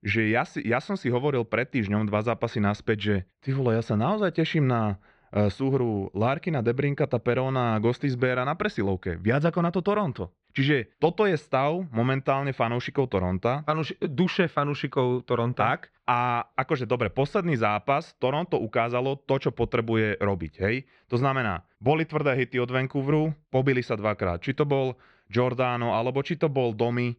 že ja, si, ja som si hovoril pred týždňom dva zápasy nazpäť, že ty vole, ja sa naozaj teším na uh, súhru Larkina, Debrinka, Taperona a na Presilovke. Viac ako na to Toronto. Čiže toto je stav momentálne Toronto, Toronta. Fanuši, duše fanúšikov Toronta. Tak? A akože, dobre, posledný zápas, Toronto ukázalo to, čo potrebuje robiť, hej? To znamená, boli tvrdé hity od Vancouveru, pobili sa dvakrát. Či to bol Giordano, alebo či to bol Domi.